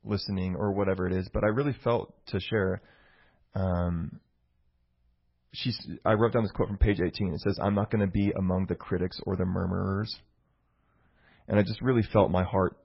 listening or whatever it is but i really felt to share um, she's i wrote down this quote from page 18 it says i'm not going to be among the critics or the murmurers and i just really felt my heart